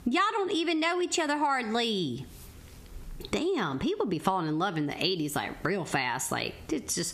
y'all don't even know each other hardly. Damn, people be falling in love in the 80s like real fast. Like it's just